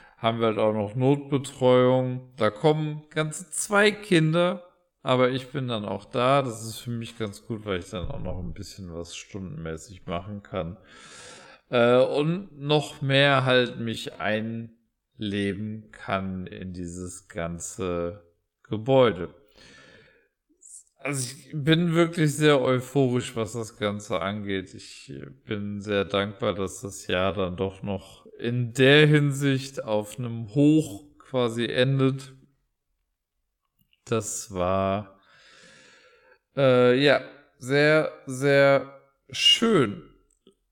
haben wir halt auch noch Notbetreuung. Da kommen ganze zwei Kinder, aber ich bin dann auch da. Das ist für mich ganz gut, weil ich dann auch noch ein bisschen was stundenmäßig machen kann. Äh, und noch mehr halt mich ein... Leben kann in dieses ganze Gebäude. Also, ich bin wirklich sehr euphorisch, was das Ganze angeht. Ich bin sehr dankbar, dass das Jahr dann doch noch in der Hinsicht auf einem Hoch quasi endet. Das war äh, ja sehr, sehr schön.